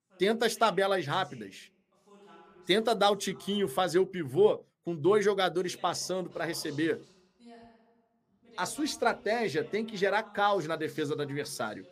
Tenta as tabelas rápidas. Tenta dar o tiquinho, fazer o pivô com dois jogadores passando para receber. A sua estratégia tem que gerar caos na defesa do adversário.